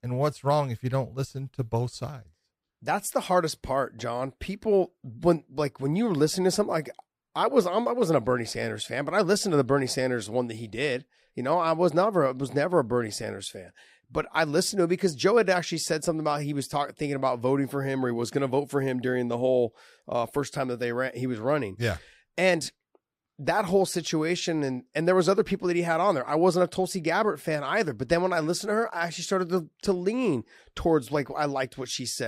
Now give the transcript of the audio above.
and what's wrong if you don't listen to both sides? That's the hardest part, John. People, when like when you were listening to something, like I was, I'm, I wasn't a Bernie Sanders fan, but I listened to the Bernie Sanders one that he did. You know, I was never, was never a Bernie Sanders fan, but I listened to it because Joe had actually said something about he was talk, thinking about voting for him or he was going to vote for him during the whole uh, first time that they ran. He was running, yeah. And that whole situation, and and there was other people that he had on there. I wasn't a Tulsi Gabbard fan either, but then when I listened to her, I actually started to to lean towards like I liked what she